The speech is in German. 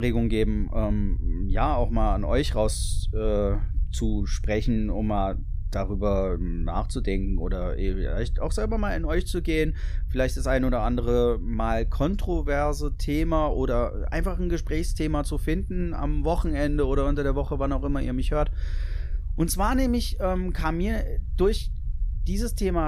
geben, ähm, ja, auch mal an euch raus äh, zu sprechen, um mal darüber nachzudenken oder vielleicht auch selber mal in euch zu gehen, vielleicht das ein oder andere mal kontroverse Thema oder einfach ein Gesprächsthema zu finden am Wochenende oder unter der Woche, wann auch immer ihr mich hört. Und zwar nämlich ähm, kam mir durch dieses Thema